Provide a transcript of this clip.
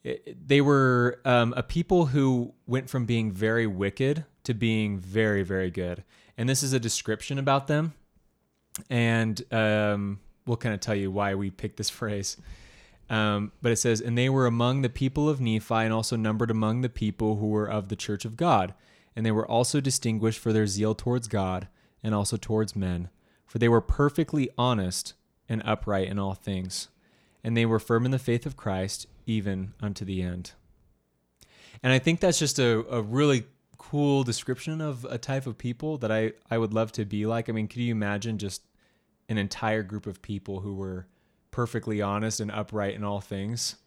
it, they were um, a people who went from being very wicked to being very, very good. And this is a description about them. And um, we'll kind of tell you why we picked this phrase. Um, but it says And they were among the people of Nephi and also numbered among the people who were of the church of God. And they were also distinguished for their zeal towards God and also towards men. But they were perfectly honest and upright in all things and they were firm in the faith of Christ even unto the end and i think that's just a, a really cool description of a type of people that i i would love to be like i mean could you imagine just an entire group of people who were perfectly honest and upright in all things